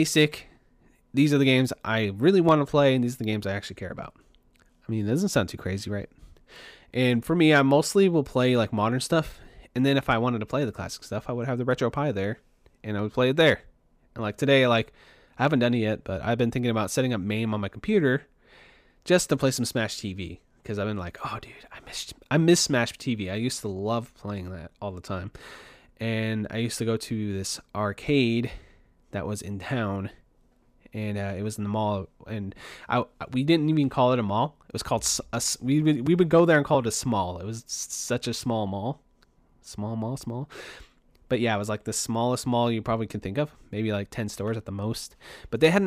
these are the games I really want to play and these are the games I actually care about. I mean, it doesn't sound too crazy, right? And for me, I mostly will play like modern stuff, and then if I wanted to play the classic stuff, I would have the retro pie there and I would play it there. And like today, like I haven't done it yet, but I've been thinking about setting up mame on my computer just to play some Smash TV because I've been like, oh dude, I miss I miss Smash TV. I used to love playing that all the time. And I used to go to this arcade that was in town. And uh, it was in the mall, and I, we didn't even call it a mall. It was called a, we would, we would go there and call it a small. It was such a small mall, small mall, small. But yeah, it was like the smallest mall you probably can think of, maybe like ten stores at the most. But they had an